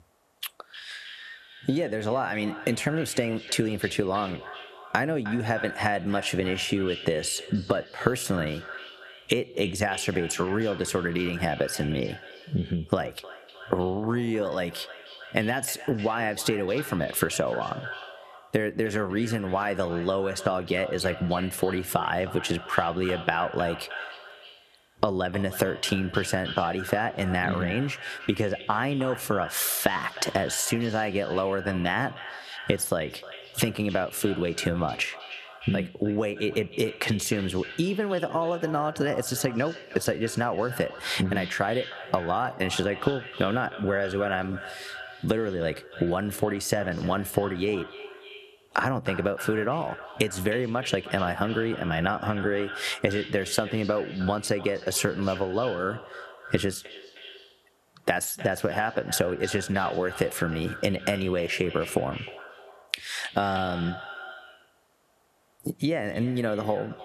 Yeah, there's a lot. I mean, in terms of staying too lean for too long, I know you haven't had much of an issue with this, but personally, it exacerbates real disordered eating habits in me. Mm-hmm. Like real, like and that's why I've stayed away from it for so long. There, There's a reason why the lowest I'll get is like 145, which is probably about like 11 to 13% body fat in that mm-hmm. range. Because I know for a fact, as soon as I get lower than that, it's like thinking about food way too much. Mm-hmm. Like wait it consumes, even with all of the knowledge of that it's just like, nope, it's like just not worth it. Mm-hmm. And I tried it a lot and it's just like, cool. No, I'm not. Whereas when I'm, literally like 147 148 I don't think about food at all. It's very much like am I hungry am I not hungry is it there's something about once I get a certain level lower it's just that's that's what happens. So it's just not worth it for me in any way shape or form. Um yeah and you know the whole